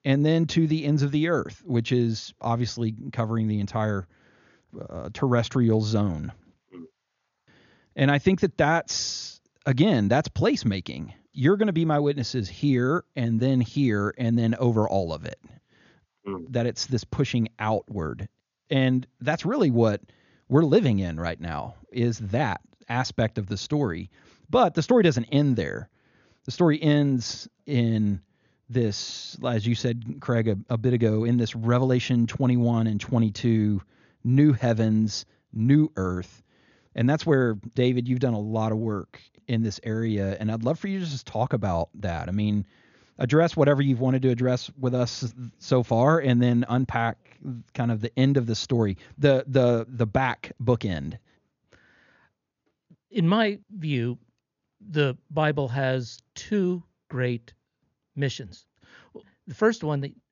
and then to the ends of the earth, which is obviously covering the entire uh, terrestrial zone. Mm. And I think that that's, again, that's placemaking. You're going to be my witnesses here, and then here, and then over all of it. Mm. That it's this pushing outward. And that's really what we're living in right now, is that aspect of the story. But the story doesn't end there. The story ends in this, as you said, Craig, a, a bit ago, in this Revelation 21 and 22, new heavens, new earth, and that's where David, you've done a lot of work in this area, and I'd love for you to just talk about that. I mean, address whatever you've wanted to address with us so far, and then unpack kind of the end of the story, the the the back bookend. In my view. The Bible has two great missions. The first one that